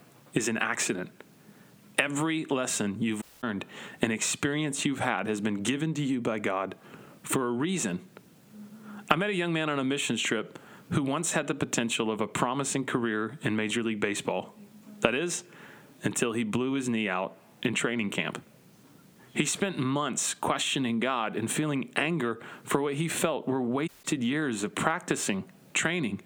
is an accident every lesson you've learned an experience you've had has been given to you by God for a reason. I met a young man on a missions trip who once had the potential of a promising career in major league baseball. That is until he blew his knee out in training camp. He spent months questioning God and feeling anger for what he felt were wasted years of practicing, training,